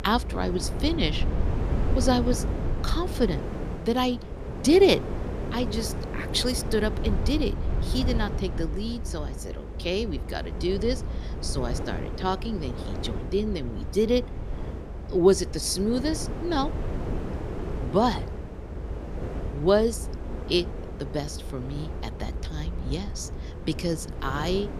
after I was finished was I was confident. That I did it. I just actually stood up and did it. He did not take the lead. So I said, okay, we've got to do this. So I started talking. Then he joined in. Then we did it. Was it the smoothest? No. But was it the best for me at that time? Yes. Because I